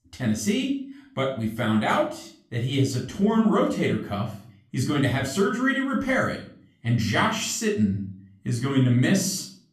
Tennessee, but we found out that he has a torn rotator cuff. He's going to have surgery to repair it. And Josh Sitton is going to miss